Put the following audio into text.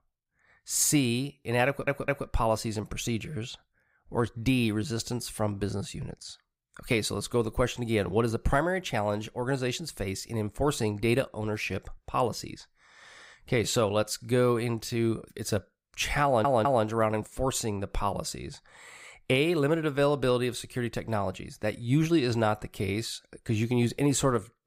C inadequate policies and procedures or d, resistance from business units. okay, so let's go to the question again. what is the primary challenge organizations face in enforcing data ownership policies? okay, so let's go into it's a challenge around enforcing the policies. a, limited availability of security technologies. that usually is not the case because you can use any sort of